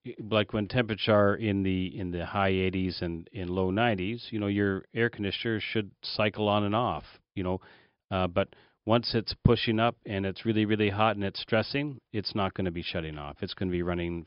like when temperatures are in the in the high 80s and in low 90s, you know your air conditioner should cycle on and off. You know, uh, but once it's pushing up and it's really really hot and it's stressing it's not going to be shutting off it's going to be running